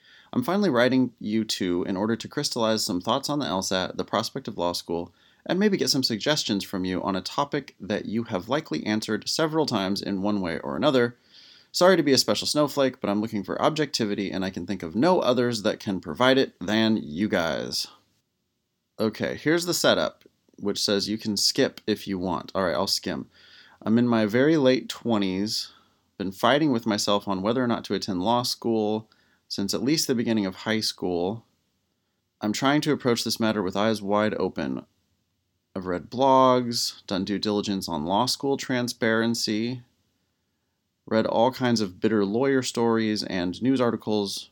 I'm finally writing you two in order to crystallize some thoughts on the LSAT, the prospect of law school, and maybe get some suggestions from you on a topic that you have likely answered several times in one way or another. Sorry to be a special snowflake, but I'm looking for objectivity and I can think of no others that can provide it than you guys. Okay, here's the setup, which says you can skip if you want. All right, I'll skim. I'm in my very late 20s, been fighting with myself on whether or not to attend law school since at least the beginning of high school. I'm trying to approach this matter with eyes wide open. I've read blogs, done due diligence on law school transparency, read all kinds of bitter lawyer stories and news articles